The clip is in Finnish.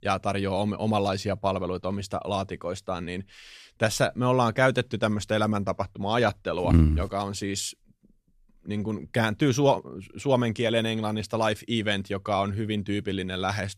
ja tarjoaa omanlaisia palveluita omista laatikoistaan. Niin tässä me ollaan käytetty tämmöistä elämäntapahtuma-ajattelua, hmm. joka on siis niin kuin kääntyy su- suomen kielen englannista live event, joka on hyvin tyypillinen